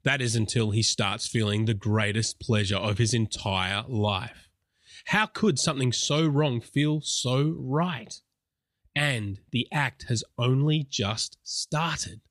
That is until he starts feeling the greatest pleasure of his entire life. How could something so wrong feel so right? And the act has only just started.